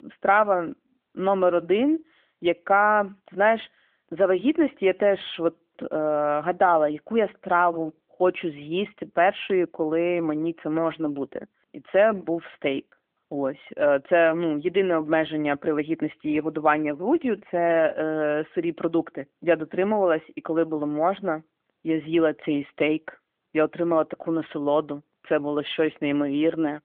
страва номер один, яка, знаєш, за вагітності я теж от е, гадала, яку я страву хочу з'їсти першою, коли мені це можна бути. І це був стейк. Ось, це ну, єдине обмеження при вагітності і годування груддю – це е, сирі продукти. Я дотримувалась, і коли було можна, я з'їла цей стейк. Я отримала таку насолоду, це було щось неймовірне